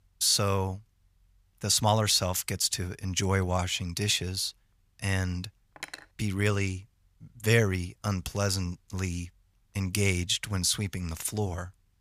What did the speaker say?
So the smaller self gets to enjoy washing dishes and be really very unpleasantly. Engaged when sweeping the floor.